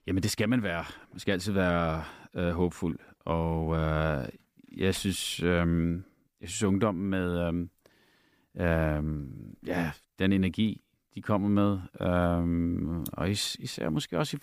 Jamen det skal man være. Man skal altid være øh, håbefuld. Og øh, jeg synes øh, jeg synes ungdommen med øh, øh, ja, den energi, de kommer med. Øh, og is- især måske også i